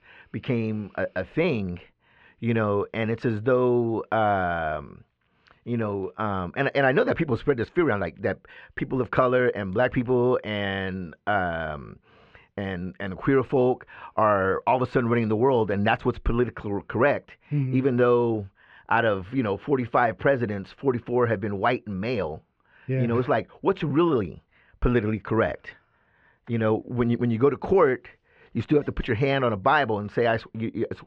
became a, a thing. You know, and it's as though. Um, you know, um, and and I know that people spread this fear around, like that people of color and black people and um, and and queer folk are all of a sudden running the world, and that's what's politically correct. Mm-hmm. Even though out of you know forty five presidents, forty four have been white and male. Yeah, you know, yeah. it's like what's really politically correct? You know, when you when you go to court, you still have to put your hand on a Bible and say,